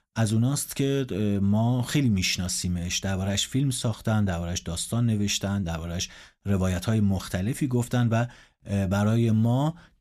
از اوناست که ما خیلی میشناسیمش دربارش فیلم ساختن دربارش داستان نوشتن دربارش روایت های مختلفی گفتن و برای ما